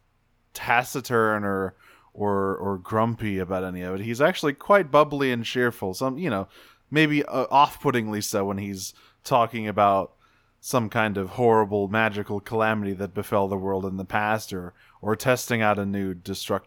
taciturn or or or grumpy about any of it. He's actually quite bubbly and cheerful. Some you know, maybe uh, off puttingly so when he's talking about some kind of horrible, magical calamity that befell the world in the past or or testing out a new